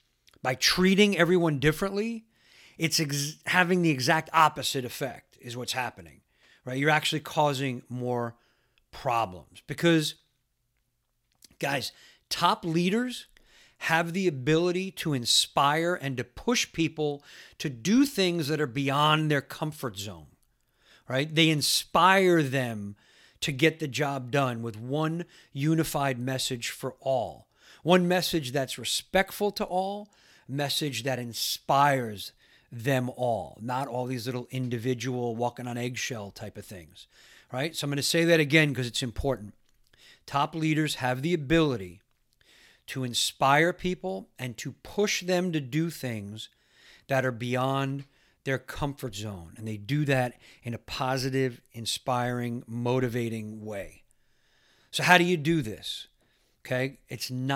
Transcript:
by treating everyone differently, it's ex- having the exact opposite effect, is what's happening, right? You're actually causing more problems because, guys, top leaders have the ability to inspire and to push people to do things that are beyond their comfort zone, right? They inspire them. To get the job done with one unified message for all. One message that's respectful to all, message that inspires them all, not all these little individual walking on eggshell type of things. Right? So I'm going to say that again because it's important. Top leaders have the ability to inspire people and to push them to do things that are beyond their comfort zone and they do that in a positive inspiring motivating way so how do you do this okay it's